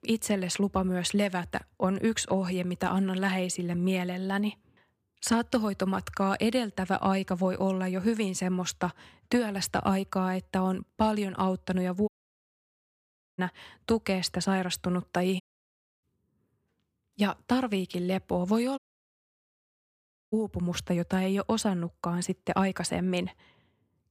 itsellesi lupa myös levätä on yksi ohje, mitä annan läheisille mielelläni saattohoitomatkaa edeltävä aika voi olla jo hyvin semmoista työlästä aikaa, että on paljon auttanut ja vuosia läheisenä tukea sairastunutta ihmistä. Ja tarviikin lepoa. Voi olla myötätuntouupumusta, jota ei ole osannutkaan sitten aikaisemmin